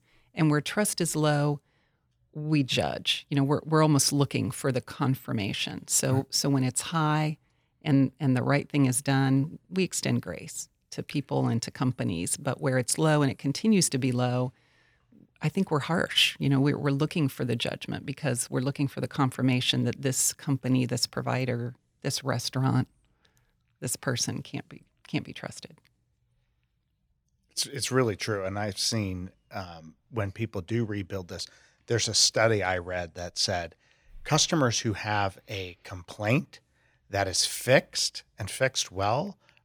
and where trust is low, we judge. You know, we're we're almost looking for the confirmation. So right. so when it's high, and and the right thing is done, we extend grace to people and to companies. But where it's low and it continues to be low, I think we're harsh. You know, we're looking for the judgment because we're looking for the confirmation that this company, this provider this restaurant this person can't be can't be trusted it's, it's really true and i've seen um, when people do rebuild this there's a study i read that said customers who have a complaint that is fixed and fixed well